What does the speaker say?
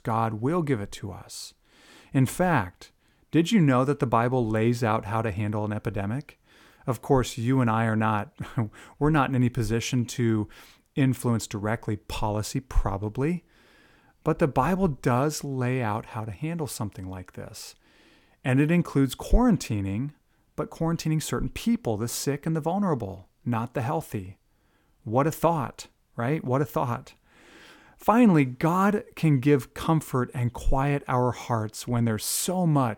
God will give it to us. In fact, did you know that the Bible lays out how to handle an epidemic? Of course, you and I are not, we're not in any position to influence directly policy, probably. But the Bible does lay out how to handle something like this. And it includes quarantining, but quarantining certain people, the sick and the vulnerable, not the healthy. What a thought, right? What a thought. Finally, God can give comfort and quiet our hearts when there's so